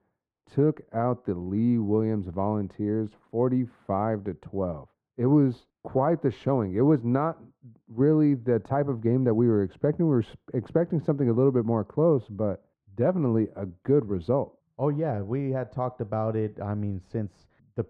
took out the Lee Williams Volunteers 45 to 12. It was quite the showing. It was not really the type of game that we were expecting. We were expecting something a little bit more close, but definitely a good result. Oh, yeah. We had talked about it. I mean, since the